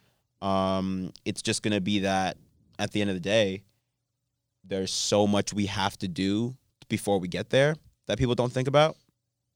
Um, it's just gonna be that at the end of the day, there's so much we have to do before we get there that people don't think about